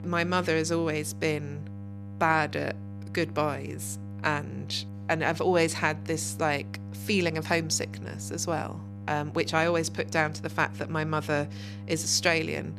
my mother has always been bad at goodbyes and and i've always had this like feeling of homesickness as well um, which i always put down to the fact that my mother is australian